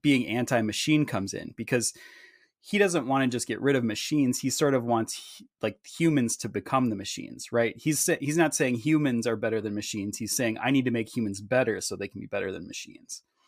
being anti-machine comes in, because he doesn't want to just get rid of machines. He sort of wants he, like humans to become the machines, right? He's sa- he's not saying humans are better than machines. He's saying I need to make humans better so they can be better than machines.